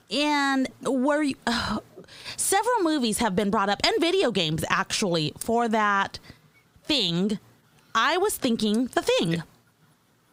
and were you, uh, several movies have been brought up and video games actually for that thing I was thinking the thing.